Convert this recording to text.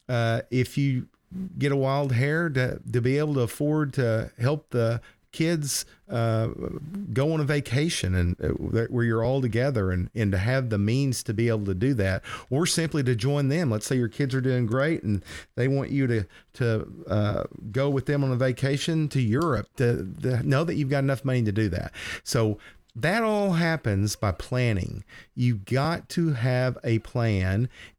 if you get a wild hair to to be able to afford to help the. Kids uh, go on a vacation, and uh, where you're all together, and and to have the means to be able to do that, or simply to join them. Let's say your kids are doing great, and they want you to to uh, go with them on a vacation to Europe. To, to know that you've got enough money to do that. So that all happens by planning. You've got to have a plan,